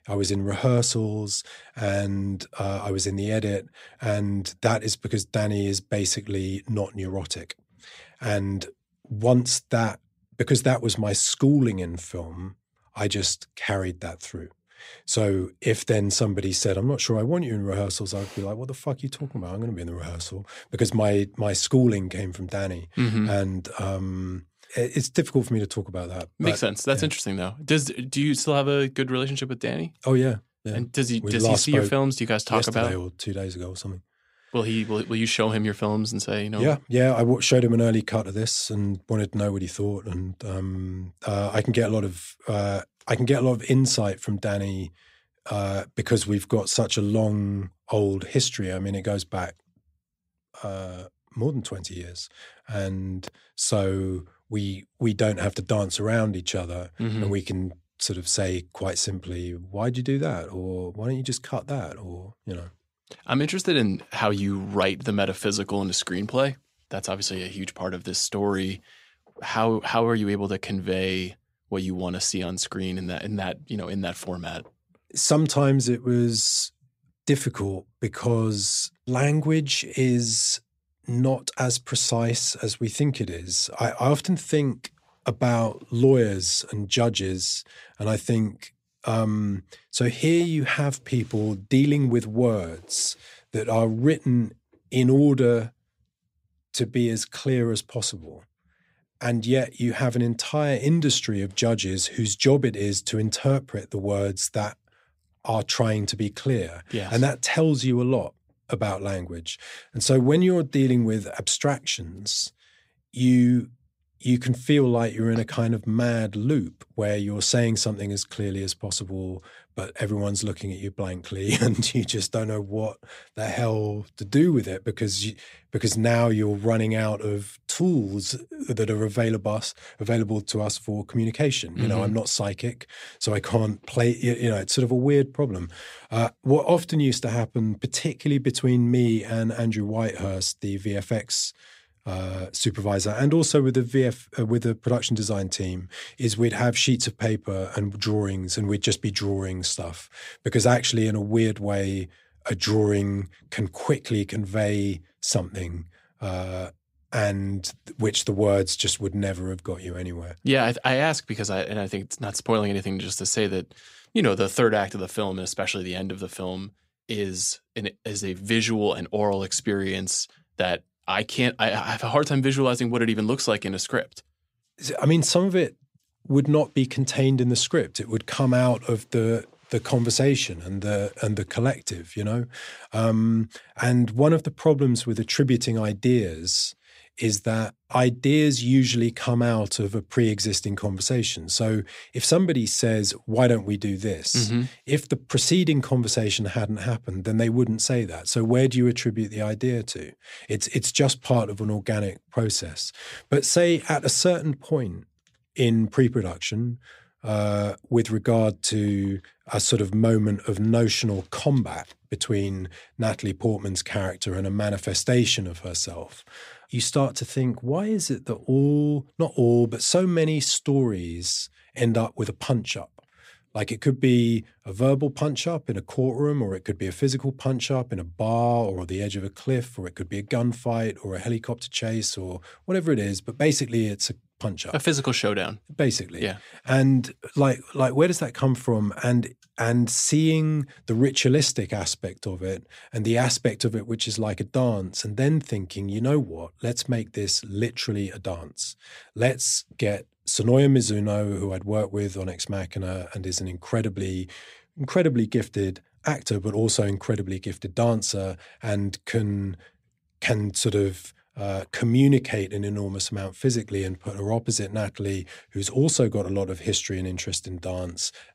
I was in rehearsals and uh, I was in the edit. And that is because Danny is basically not neurotic. And once that, because that was my schooling in film, I just carried that through. So if then somebody said, "I'm not sure I want you in rehearsals," I'd be like, "What the fuck are you talking about? I'm going to be in the rehearsal because my, my schooling came from Danny, mm-hmm. and um, it, it's difficult for me to talk about that." Makes but, sense. That's yeah. interesting, though. Does do you still have a good relationship with Danny? Oh yeah. yeah. And does he we does he see your films? Do you guys talk about? it? or two days ago or something. Will he? Will, will you show him your films and say, you know, yeah, yeah, I showed him an early cut of this and wanted to know what he thought, and um, uh, I can get a lot of. Uh, I can get a lot of insight from Danny uh, because we've got such a long old history. I mean, it goes back uh, more than twenty years, and so we we don't have to dance around each other, mm-hmm. and we can sort of say quite simply, "Why did you do that?" or "Why don't you just cut that?" or you know. I'm interested in how you write the metaphysical into screenplay. That's obviously a huge part of this story. How how are you able to convey? What you want to see on screen in that, in, that, you know, in that format? Sometimes it was difficult because language is not as precise as we think it is. I, I often think about lawyers and judges, and I think um, so here you have people dealing with words that are written in order to be as clear as possible and yet you have an entire industry of judges whose job it is to interpret the words that are trying to be clear yes. and that tells you a lot about language and so when you're dealing with abstractions you you can feel like you're in a kind of mad loop where you're saying something as clearly as possible but everyone's looking at you blankly and you just don't know what the hell to do with it because you, because now you're running out of Tools that are available available to us for communication. You know, mm-hmm. I'm not psychic, so I can't play. You know, it's sort of a weird problem. Uh, what often used to happen, particularly between me and Andrew Whitehurst, the VFX uh, supervisor, and also with the VF, uh, with the production design team, is we'd have sheets of paper and drawings, and we'd just be drawing stuff because, actually, in a weird way, a drawing can quickly convey something. Uh, and which the words just would never have got you anywhere. Yeah, I, I ask because I and I think it's not spoiling anything just to say that you know the third act of the film and especially the end of the film is an, is a visual and oral experience that I can't I, I have a hard time visualizing what it even looks like in a script. I mean, some of it would not be contained in the script; it would come out of the the conversation and the and the collective, you know. Um, and one of the problems with attributing ideas. Is that ideas usually come out of a pre existing conversation? So if somebody says, Why don't we do this? Mm-hmm. If the preceding conversation hadn't happened, then they wouldn't say that. So where do you attribute the idea to? It's, it's just part of an organic process. But say at a certain point in pre production, uh, with regard to a sort of moment of notional combat between Natalie Portman's character and a manifestation of herself. You start to think, why is it that all, not all, but so many stories end up with a punch up? Like it could be a verbal punch up in a courtroom, or it could be a physical punch up in a bar or at the edge of a cliff, or it could be a gunfight or a helicopter chase or whatever it is. But basically, it's a Punch up, a physical showdown, basically. Yeah, and like, like, where does that come from? And and seeing the ritualistic aspect of it, and the aspect of it which is like a dance, and then thinking, you know what? Let's make this literally a dance. Let's get Sonoya Mizuno, who I'd worked with on ex Machina, and is an incredibly, incredibly gifted actor, but also incredibly gifted dancer, and can can sort of. Uh, communicate an enormous amount physically and put her opposite Natalie who 's also got a lot of history and interest in dance